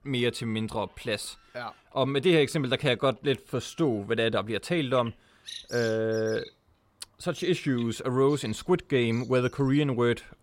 mere til mindre plads. Ja. Og med det her eksempel, der kan jeg godt lidt forstå, hvad det er, der bliver talt om. Uh, such issues arose in Squid Game, where the Korean word